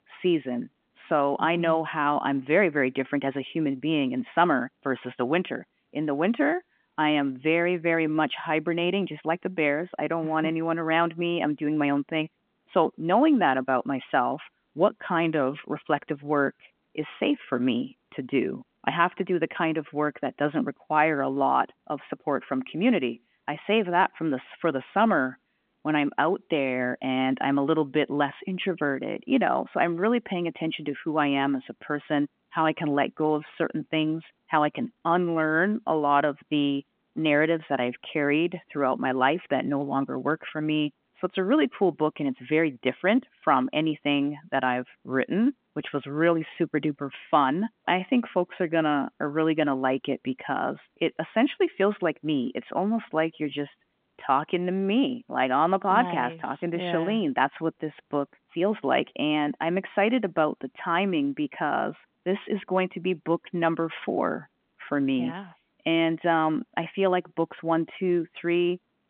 season so i know how i'm very very different as a human being in summer versus the winter in the winter i am very very much hibernating just like the bears i don't want anyone around me i'm doing my own thing so knowing that about myself what kind of reflective work is safe for me to do i have to do the kind of work that doesn't require a lot of support from community i save that from the, for the summer when i'm out there and i'm a little bit less introverted you know so i'm really paying attention to who i am as a person how i can let go of certain things how i can unlearn a lot of the narratives that i've carried throughout my life that no longer work for me so it's a really cool book and it's very different from anything that i've written which was really super duper fun i think folks are going to are really going to like it because it essentially feels like me it's almost like you're just Talking to me, like on the podcast, nice. talking to Shalene. Yeah. That's what this book feels like. And I'm excited about the timing because this is going to be book number four for me. Yeah. And um, I feel like books one, two, three,